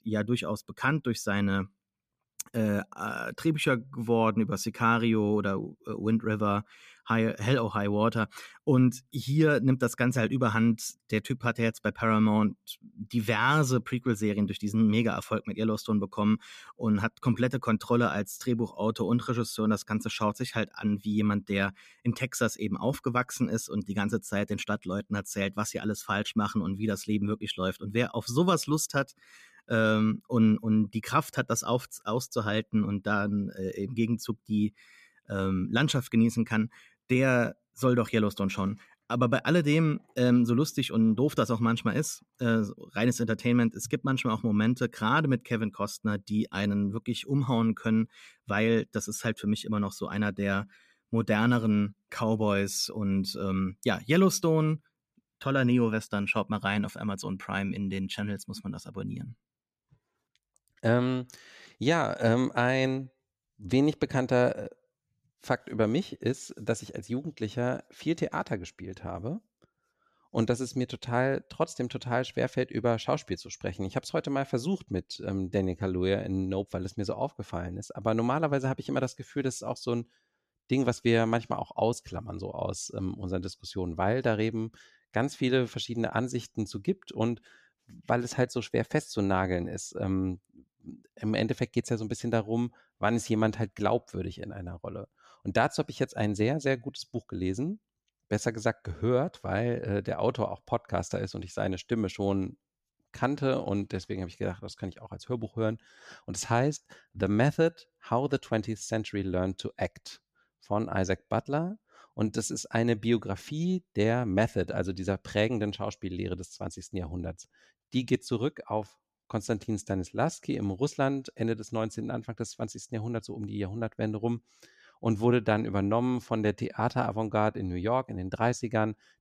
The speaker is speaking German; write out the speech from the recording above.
ja durchaus bekannt durch seine Drehbücher äh, geworden über Sicario oder äh, Wind River, Hello High Water und hier nimmt das Ganze halt Überhand. Der Typ hat jetzt bei Paramount diverse Prequel-Serien durch diesen Mega-Erfolg mit Yellowstone bekommen und hat komplette Kontrolle als Drehbuchautor und Regisseur. Und das Ganze schaut sich halt an, wie jemand, der in Texas eben aufgewachsen ist und die ganze Zeit den Stadtleuten erzählt, was sie alles falsch machen und wie das Leben wirklich läuft. Und wer auf sowas Lust hat. Ähm, und, und die Kraft hat, das auf, auszuhalten und dann äh, im Gegenzug die äh, Landschaft genießen kann, der soll doch Yellowstone schauen. Aber bei alledem, ähm, so lustig und doof das auch manchmal ist, äh, reines Entertainment, es gibt manchmal auch Momente, gerade mit Kevin Costner, die einen wirklich umhauen können, weil das ist halt für mich immer noch so einer der moderneren Cowboys. Und ähm, ja, Yellowstone, toller Neo-Western, schaut mal rein auf Amazon Prime, in den Channels muss man das abonnieren. Ähm, ja, ähm, ein wenig bekannter Fakt über mich ist, dass ich als Jugendlicher viel Theater gespielt habe und dass es mir total, trotzdem total schwerfällt, über Schauspiel zu sprechen. Ich habe es heute mal versucht mit ähm, Daniel Kaluuya in Nope, weil es mir so aufgefallen ist, aber normalerweise habe ich immer das Gefühl, das ist auch so ein Ding, was wir manchmal auch ausklammern so aus ähm, unseren Diskussionen, weil da eben ganz viele verschiedene Ansichten zu gibt und weil es halt so schwer festzunageln ist. Ähm, Im Endeffekt geht es ja so ein bisschen darum, wann ist jemand halt glaubwürdig in einer Rolle. Und dazu habe ich jetzt ein sehr, sehr gutes Buch gelesen, besser gesagt gehört, weil äh, der Autor auch Podcaster ist und ich seine Stimme schon kannte und deswegen habe ich gedacht, das kann ich auch als Hörbuch hören. Und es das heißt The Method, How the 20th Century Learned to Act von Isaac Butler und das ist eine biografie der method also dieser prägenden schauspiellehre des 20. jahrhunderts die geht zurück auf konstantin stanislavski im russland ende des 19. anfang des 20. jahrhunderts so um die jahrhundertwende rum und wurde dann übernommen von der theateravantgarde in new york in den 30ern